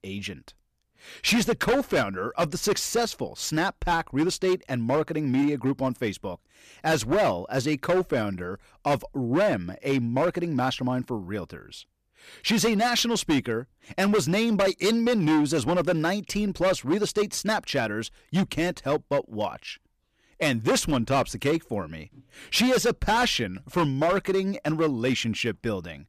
agent. She is the co founder of the successful Snap Pack Real Estate and Marketing Media Group on Facebook, as well as a co founder of REM, a marketing mastermind for realtors. She's a national speaker and was named by Inman News as one of the 19 plus real estate Snapchatters you can't help but watch. And this one tops the cake for me. She has a passion for marketing and relationship building.